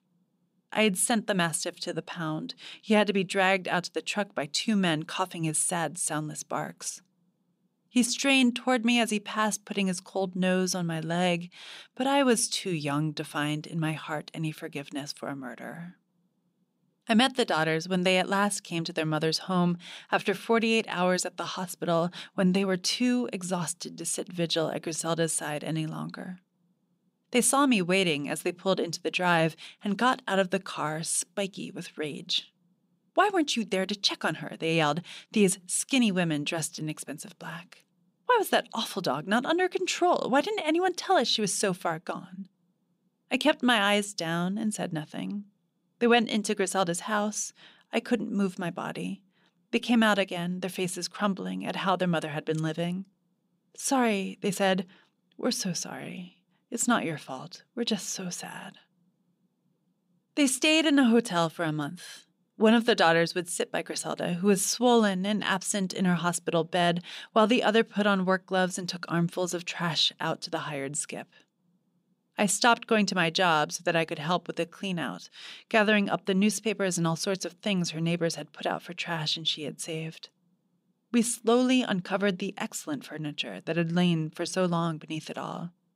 I had sent the mastiff to the pound. He had to be dragged out to the truck by two men, coughing his sad, soundless barks. He strained toward me as he passed, putting his cold nose on my leg. But I was too young to find in my heart any forgiveness for a murder. I met the daughters when they at last came to their mother's home after forty-eight hours at the hospital, when they were too exhausted to sit vigil at Griselda's side any longer. They saw me waiting as they pulled into the drive and got out of the car spiky with rage. Why weren't you there to check on her? They yelled, these skinny women dressed in expensive black. Why was that awful dog not under control? Why didn't anyone tell us she was so far gone? I kept my eyes down and said nothing. They went into Griselda's house. I couldn't move my body. They came out again, their faces crumbling at how their mother had been living. Sorry, they said. We're so sorry. It's not your fault. We're just so sad. They stayed in a hotel for a month. One of the daughters would sit by Griselda, who was swollen and absent in her hospital bed, while the other put on work gloves and took armfuls of trash out to the hired skip. I stopped going to my job so that I could help with the clean out, gathering up the newspapers and all sorts of things her neighbors had put out for trash and she had saved. We slowly uncovered the excellent furniture that had lain for so long beneath it all.